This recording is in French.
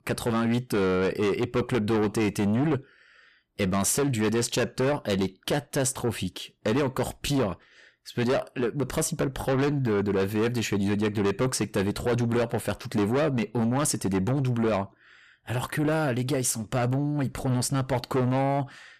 euh, et, époque Club Dorothée, était nulle, eh ben celle du Hades Chapter, elle est catastrophique. Elle est encore pire. Ça veut dire le, le principal problème de, de la VF des Chevaliers du Zodiac de l'époque, c'est que t'avais trois doubleurs pour faire toutes les voix, mais au moins c'était des bons doubleurs. Alors que là, les gars, ils sont pas bons, ils prononcent n'importe comment,